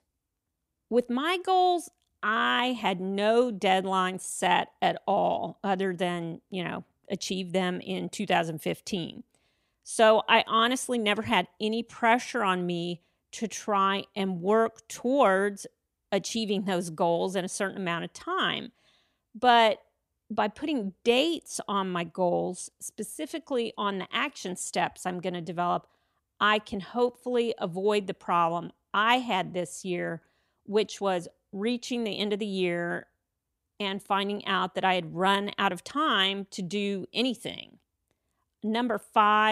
With my goals, I had no deadline set at all, other than, you know, achieve them in 2015. So I honestly never had any pressure on me to try and work towards achieving those goals in a certain amount of time. But by putting dates on my goals, specifically on the action steps I'm going to develop, I can hopefully avoid the problem I had this year, which was reaching the end of the year and finding out that I had run out of time to do anything. Number